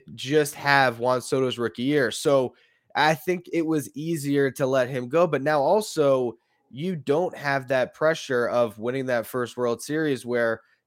just have Juan Soto's rookie year so i think it was easier to let him go but now also you don't have that pressure of winning that first world series where